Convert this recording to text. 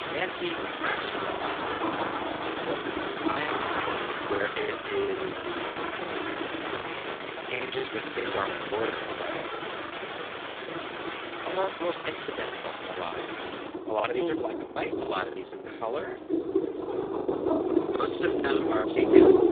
Nancy Rexroth's book Iowa, where it is um, images with like a dark border that are um, almost, almost incidental in a lot of ways. A lot of these cool. are black and white. A lot of these are color. Most of them are taken.